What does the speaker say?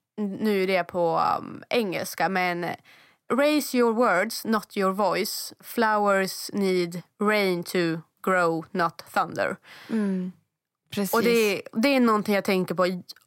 nu är det på um, engelska. Men, raise your words, not your voice. Flowers need rain to grow not thunder. Mm, och det, det är någonting jag tänker på